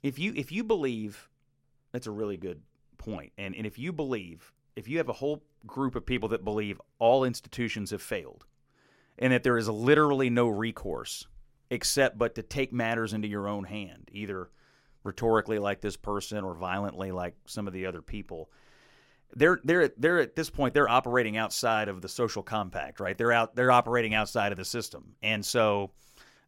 If you if you believe that's a really good point and, and if you believe if you have a whole group of people that believe all institutions have failed and that there is literally no recourse except but to take matters into your own hand, either Rhetorically, like this person, or violently, like some of the other people, they're they're they're at this point they're operating outside of the social compact, right? They're out. They're operating outside of the system, and so